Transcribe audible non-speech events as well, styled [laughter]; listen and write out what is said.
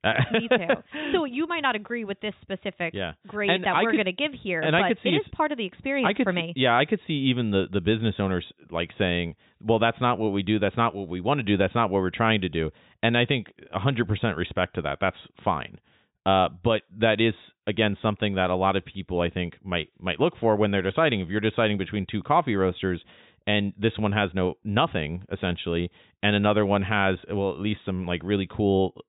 [laughs] me too. So you might not agree with this specific yeah. grade and that I we're could, gonna give here, and but I could see, it is part of the experience I for me. See, yeah, I could see even the, the business owners like saying, Well, that's not what we do, that's not what we want to do, that's not what we're trying to do. And I think hundred percent respect to that. That's fine. Uh, but that is again something that a lot of people I think might might look for when they're deciding. If you're deciding between two coffee roasters, and this one has no nothing essentially, and another one has well at least some like really cool.